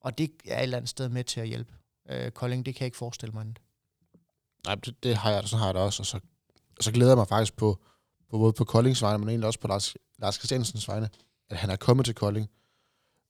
Og det er et eller andet sted med til at hjælpe. Uh, Kolding, det kan jeg ikke forestille mig end. Nej, det, det har jeg, og sådan har jeg det også. Og så, og så glæder jeg mig faktisk på, på, både på Koldings vegne, men egentlig også på Lars, Lars Christiansens vegne, at han er kommet til Kolding.